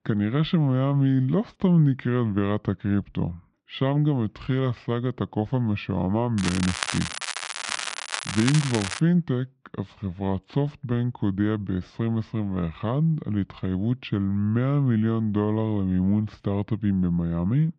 כנראה שמיאמי לא סתם נקראת בירת הקריפטו, שם גם התחילה סאגת הקוף המשועמם ב-NFT. ואם כבר פינטק, אז חברת SoftBank הודיעה ב-2021 על התחייבות של 100 מיליון דולר למימון